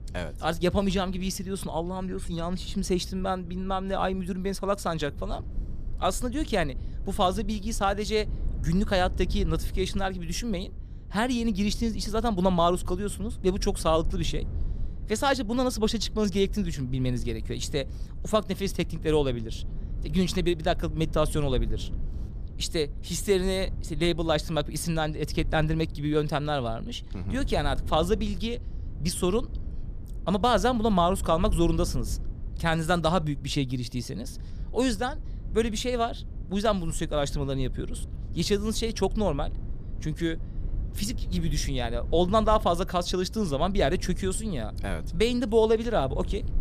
artık yapamayacağım gibi hissediyorsun Allah'ım diyorsun yanlış işimi seçtim ben bilmem ne ay müdürüm beni salak sanacak falan aslında diyor ki yani bu fazla bilgiyi sadece günlük hayattaki notificationlar gibi düşünmeyin her yeni giriştiğiniz işte zaten buna maruz kalıyorsunuz ve bu çok sağlıklı bir şey ve sadece buna nasıl başa çıkmanız gerektiğini düşün, bilmeniz gerekiyor İşte ufak nefes teknikleri olabilir gün içinde bir, bir dakika meditasyon olabilir işte hislerini işte labellaştırmak isimden etiketlendirmek gibi yöntemler varmış. Hı hı. Diyor ki yani artık fazla bilgi bir sorun. Ama bazen buna maruz kalmak zorundasınız. Kendinizden daha büyük bir şeye giriştiyseniz. O yüzden böyle bir şey var. Bu yüzden bunun sürekli araştırmalarını yapıyoruz. Yaşadığınız şey çok normal. Çünkü fizik gibi düşün yani. Oldan daha fazla kas çalıştığın zaman bir yerde çöküyorsun ya. Evet. Beyinde bu olabilir abi. Okey.